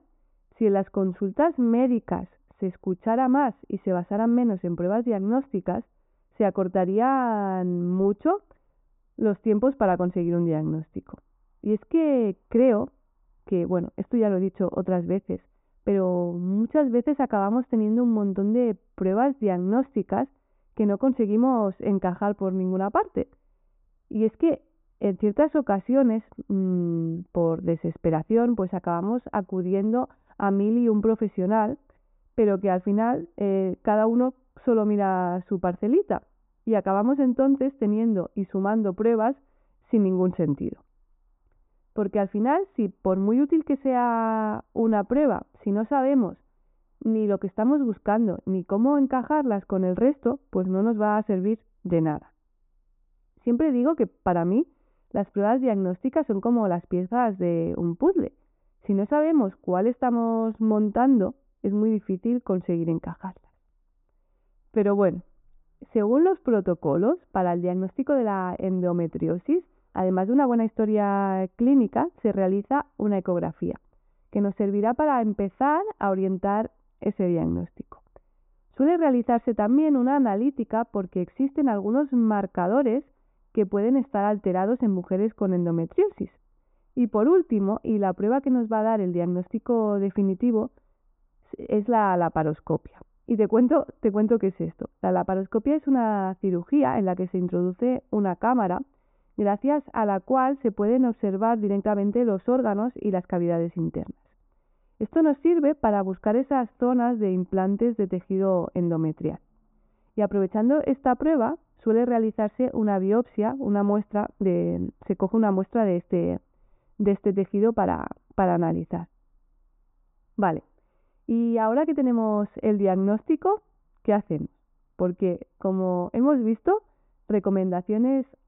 si en las consultas médicas se escuchara más y se basaran menos en pruebas diagnósticas, se acortarían mucho los tiempos para conseguir un diagnóstico. Y es que creo que, bueno, esto ya lo he dicho otras veces, pero muchas veces acabamos teniendo un montón de pruebas diagnósticas que no conseguimos encajar por ninguna parte. Y es que. En ciertas ocasiones, mmm, por desesperación, pues acabamos acudiendo a mil y un profesional, pero que al final eh, cada uno solo mira su parcelita y acabamos entonces teniendo y sumando pruebas sin ningún sentido. Porque al final, si por muy útil que sea una prueba, si no sabemos ni lo que estamos buscando ni cómo encajarlas con el resto, pues no nos va a servir de nada. Siempre digo que para mí, las pruebas diagnósticas son como las piezas de un puzzle. Si no sabemos cuál estamos montando, es muy difícil conseguir encajarlas. Pero bueno, según los protocolos para el diagnóstico de la endometriosis, además de una buena historia clínica, se realiza una ecografía que nos servirá para empezar a orientar ese diagnóstico. Suele realizarse también una analítica porque existen algunos marcadores que pueden estar alterados en mujeres con endometriosis. Y por último, y la prueba que nos va a dar el diagnóstico definitivo es la laparoscopia. Y te cuento, te cuento qué es esto. La laparoscopia es una cirugía en la que se introduce una cámara gracias a la cual se pueden observar directamente los órganos y las cavidades internas. Esto nos sirve para buscar esas zonas de implantes de tejido endometrial y aprovechando esta prueba, suele realizarse una biopsia, una muestra, de, se coge una muestra de este, de este tejido para, para analizar. Vale, y ahora que tenemos el diagnóstico, ¿qué hacemos? Porque, como hemos visto, recomendaciones